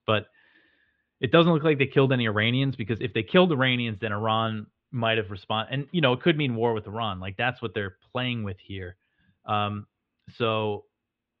but it doesn't look like they killed any iranians because if they killed iranians then iran might have responded and you know it could mean war with iran like that's what they're playing with here um so